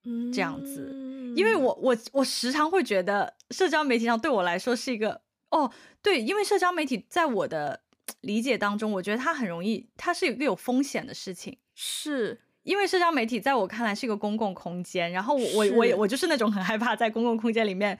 ，这样子。因为我我我时常会觉得，社交媒体上对我来说是一个哦对，因为社交媒体在我的理解当中，我觉得它很容易，它是一个有风险的事情。是因为社交媒体在我看来是一个公共空间，然后我我我我就是那种很害怕在公共空间里面